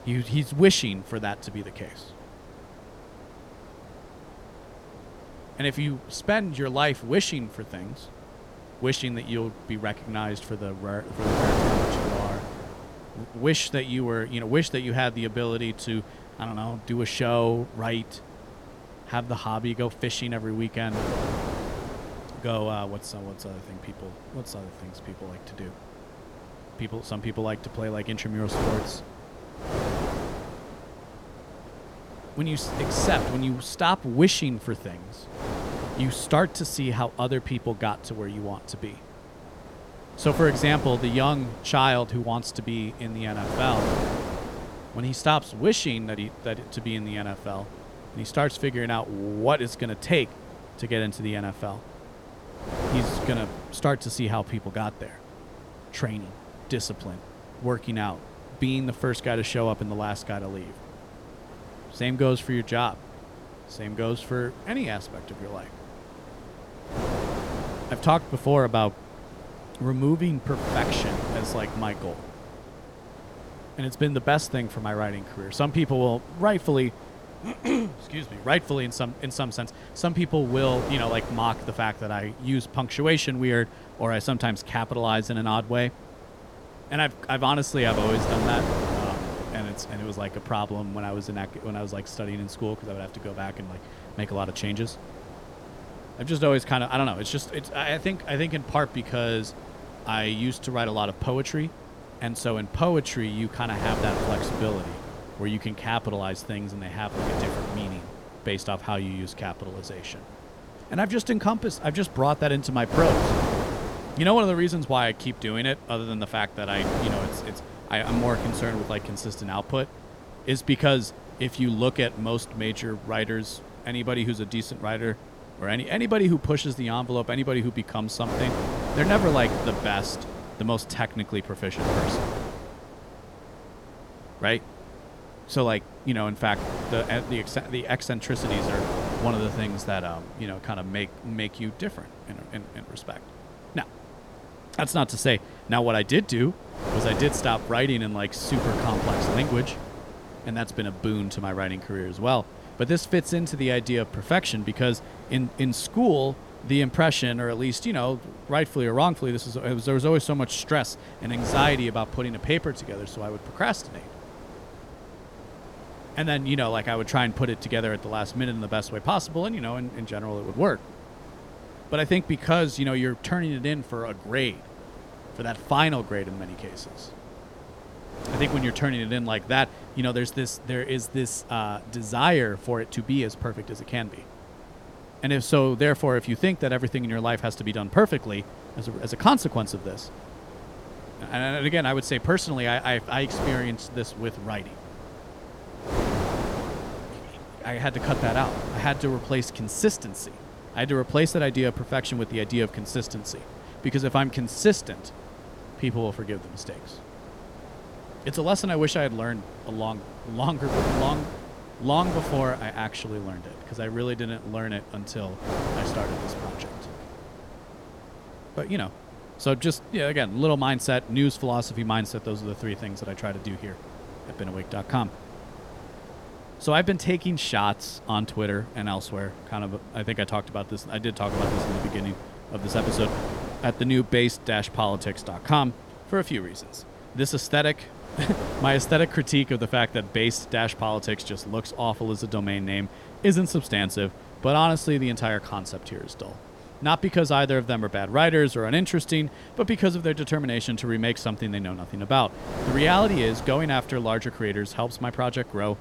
He, he's wishing for that to be the case. And if you spend your life wishing for things, wishing that you'll be recognized for the rare, for the rare talent you are, wish that you were you know wish that you had the ability to I don't know do a show write. Have the hobby, go fishing every weekend. Go. Uh, what's what's other thing people? What's other things people like to do? People. Some people like to play like intramural sports. When you accept, when you stop wishing for things, you start to see how other people got to where you want to be. So, for example, the young child who wants to be in the NFL, when he stops wishing that he that to be in the NFL. And he starts figuring out what it's going to take to get into the NFL. He's going to start to see how people got there training, discipline, working out, being the first guy to show up and the last guy to leave. Same goes for your job. Same goes for any aspect of your life. I've talked before about removing perfection as like my goal. And it's been the best thing for my writing career. Some people will rightfully. Excuse me. Rightfully, in some in some sense, some people will you know like mock the fact that I use punctuation weird or I sometimes capitalize in an odd way. And I've I've honestly I've always done that. Um, and it's and it was like a problem when I was in when I was like studying in school because I would have to go back and like make a lot of changes. I've just always kind of I don't know. It's just it's I think I think in part because I used to write a lot of poetry, and so in poetry you kind of have that flexibility. Where you can capitalize things and they have like a different meaning based off how you use capitalization. And I've just encompassed, I've just brought that into my prose. You know, one of the reasons why I keep doing it, other than the fact that I, you know, it's it's I, I'm more concerned with like consistent output is because if you look at most major writers, anybody who's a decent writer or any anybody who pushes the envelope, anybody who becomes something, they're never like the best, the most technically proficient person. Right? So like you know in fact, the, the, the eccentricities are one of the things that um, you know kind of make make you different in, in, in respect. Now, that's not to say. Now what I did do was I did stop writing in like super complex language, and that's been a boon to my writing career as well. But this fits into the idea of perfection because in in school, the impression, or at least you know rightfully or wrongfully, this was, was, there was always so much stress and anxiety about putting a paper together so I would procrastinate and then you know like i would try and put it together at the last minute in the best way possible and you know in, in general it would work but i think because you know you're turning it in for a grade for that final grade in many cases i think when you're turning it in like that you know there's this there is this uh, desire for it to be as perfect as it can be and if so therefore if you think that everything in your life has to be done perfectly as a, as a consequence of this and, and again i would say personally i i, I experienced this with writing I had to cut that out. I had to replace consistency. I had to replace that idea of perfection with the idea of consistency. Because if I'm consistent, people will forgive the mistakes. It's a lesson I wish I had learned a long, longer, long, long before I actually learned it. Because I really didn't learn it until I started this project. But, you know, so just, yeah, you know, again, little mindset, news philosophy mindset. Those are the three things that I try to do here at binawake.com. So, I've been taking shots on Twitter and elsewhere. Kind of, I think I talked about this. I did talk about this in the beginning of this episode at the new base-politics.com for a few reasons. This aesthetic, my aesthetic critique of the fact that base-politics just looks awful as a domain name isn't substantive, but honestly, the entire concept here is dull not because either of them are bad writers or uninteresting, but because of their determination to remake something they know nothing about. The reality is going after larger creators helps my project grow,